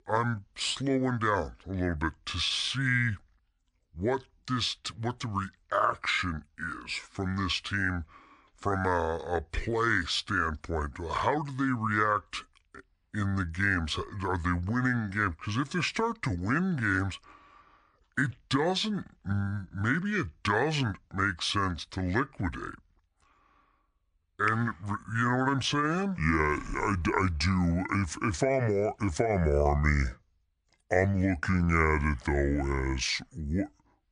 I'm slowing down a little bit to see what this what the reaction is from this team from a, a play standpoint. How do they react? In the games, are they winning games? Because if they start to win games, it doesn't. Maybe it doesn't make sense to liquidate. And you know what I'm saying? Yeah, I, I do. If, if I'm if I'm Army, I'm looking at it though as